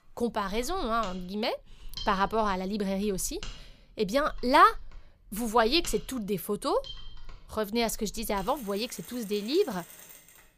comparaison, hein, entre guillemets, par rapport à la librairie aussi, eh bien là, vous voyez que c'est toutes des photos. Revenez à ce que je disais avant, vous voyez que c'est tous des livres.